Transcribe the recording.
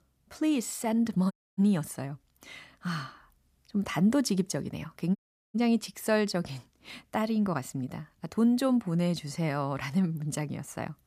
Please send money 였어요. 아, 좀 단도직입적이네요. 굉장히 직설적인 딸인 것 같습니다. 돈좀 보내주세요 라는 문장이었어요.